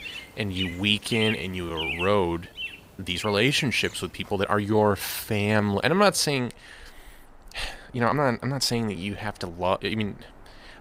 and you weaken and you erode these relationships with people that are your family and i'm not saying you know i'm not i'm not saying that you have to love i mean